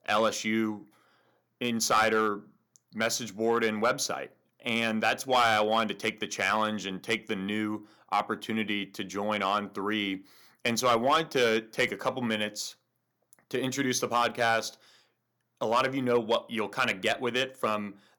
LSU insider message board and website, and that's why I wanted to take the challenge and take the new opportunity to join On Three. And so I wanted to take a couple minutes to introduce the podcast. A lot of you know what you'll kind of get with it from